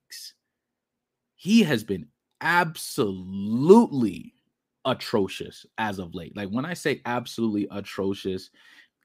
he has been absolutely atrocious as of late like when i say absolutely atrocious